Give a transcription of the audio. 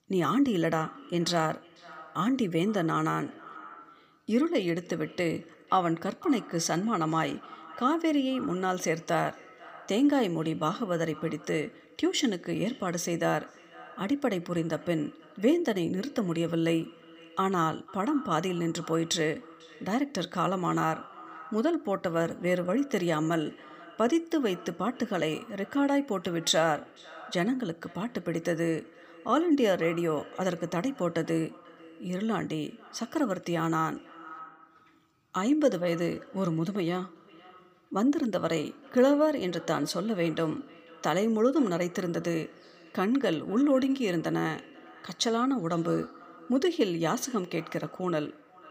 நீ ஆண்டி இல்லடா என்றார் ஆண்டி வேந்தன் ஆனான் இருளை எடுத்துவிட்டு அவன் கற்பனைக்கு சன்மானமாய் காவேரியை முன்னால் சேர்த்தார் தேங்காய் மூடி பாகவதரை பிடித்து டியூஷனுக்கு ஏற்பாடு செய்தார் அடிப்படை புரிந்த பின் வேந்தனை நிறுத்த முடியவில்லை ஆனால் படம் பாதியில் நின்று போயிற்று டைரக்டர் காலமானார் முதல் போட்டவர் வேறு வழி தெரியாமல் பதித்து வைத்து பாட்டுகளை ரெக்கார்டாய் போட்டு விற்றார் ஜனங்களுக்கு பாட்டு பிடித்தது ஆல் இண்டியா ரேடியோ அதற்கு தடை போட்டது இருளாண்டி சக்கரவர்த்தி ஆனான் ஐம்பது வயது ஒரு முதுமையா வந்திருந்தவரை கிழவர் என்று தான் சொல்ல வேண்டும் தலை முழுதும் நரைத்திருந்தது கண்கள் உள்ளொடுங்கி இருந்தன கச்சலான உடம்பு முதுகில் யாசகம் கேட்கிற கூணல்